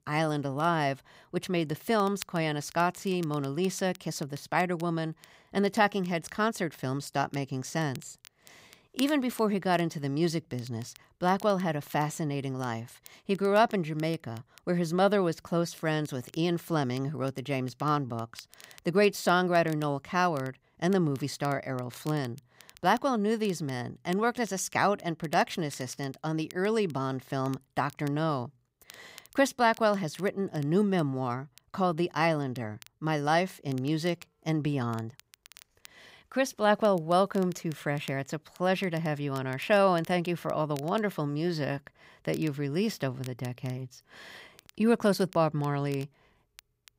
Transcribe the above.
Island Alive, which made the films *Koyaanisqatsi*, *Mona Lisa*, *Kiss of the Spider Woman* and the Talking Heads concert film stopped making sense even before he got into the music business blackwell had a fascinating life he grew up in jamaica where his mother was close friends with ian fleming who wrote the james bond books the great songwriter noel coward and the movie star errol flynn blackwell knew these men and worked as a scout and production assistant on the early bond film doctor no chris blackwell has written a new memoir called the islander my life in music and beyond chris blackwell welcome to fresh air it's a pleasure to have you on our show and thank you for all the wonderful music that you've released over the decades you were close with bob marley